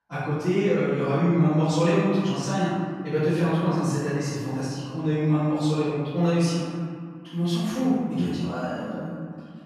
à côté, euh, il y aura eu moins de morts sur les routes, j'en sais rien. Et bien, bah, te faire un truc en disant, cette année, c'est fantastique. On a eu moins de morts sur les routes. On a eu aussi... Tout le monde s'en fout. Mais mmh. qui va dire... Ouais, euh,